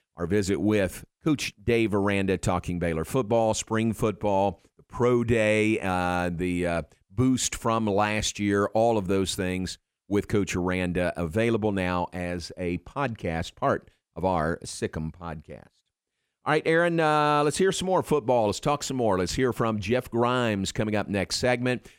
Our visit with Coach Dave Aranda, talking Baylor football, spring football, the pro day, uh, the uh, boost from last year, all of those things with Coach Aranda available now as a podcast part of our Sikkim podcast. All right, Aaron, uh, let's hear some more football. Let's talk some more. Let's hear from Jeff Grimes coming up next segment,